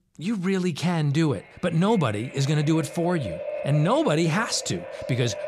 you really can do it, but nobody is going to do it for you. And nobody has to, because